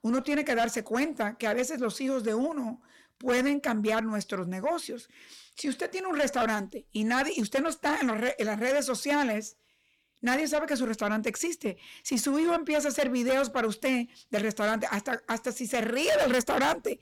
uno tiene que darse cuenta que a veces los hijos de uno pueden cambiar nuestros negocios si usted tiene un restaurante y nadie y usted no está en, re- en las redes sociales Nadie sabe que su restaurante existe. Si su hijo empieza a hacer videos para usted del restaurante, hasta, hasta si se ríe del restaurante.